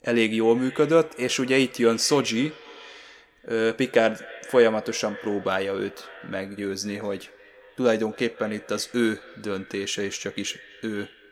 elég jól működött, és ugye itt jön Soji, Picard folyamatosan próbálja őt meggyőzni, hogy tulajdonképpen itt az ő döntése és csak is ő